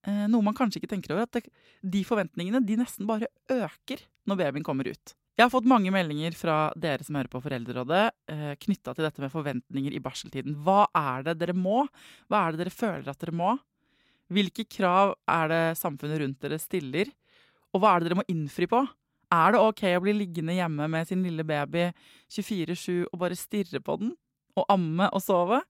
eh, noe man kanskje ikke tenker over, at det, de forventningene, de nesten bare øker når babyen kommer ut. Jeg har fått mange meldinger fra dere som hører på Foreldrerådet knytta til dette med forventninger i barseltiden. Hva er det dere må? Hva er det dere føler at dere må? Hvilke krav er det samfunnet rundt dere stiller? Og hva er det dere må innfri på? Er det ok å bli liggende hjemme med sin lille baby 24-7 og bare stirre på den, og amme og sove?